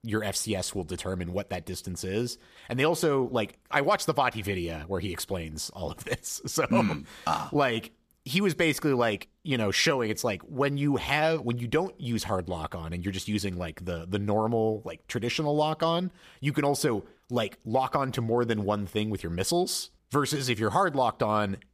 your FCS will determine what that distance is. And they also like I watched the Vati video where he explains all of this. So, mm. ah. like he was basically like you know showing it's like when you have when you don't use hard lock on and you're just using like the the normal like traditional lock on you can also like lock on to more than one thing with your missiles versus if you're hard locked on